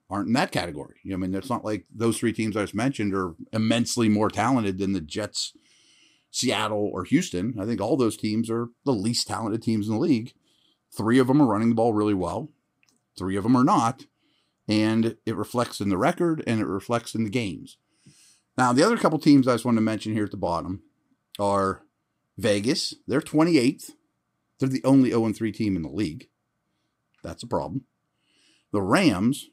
aren't in that category. I mean, it's not like those three teams I just mentioned are immensely more talented than the Jets, Seattle, or Houston. I think all those teams are the least talented teams in the league. Three of them are running the ball really well. Three of them are not, and it reflects in the record and it reflects in the games. Now, the other couple of teams I just wanted to mention here at the bottom are Vegas. They're 28th. They're the only 0-3 team in the league. That's a problem. The Rams